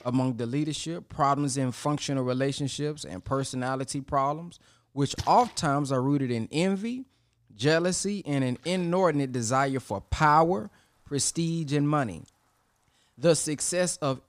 among the leadership, problems in functional relationships, and personality problems, which oftentimes are rooted in envy, jealousy, and an inordinate desire for power, prestige, and money. The success of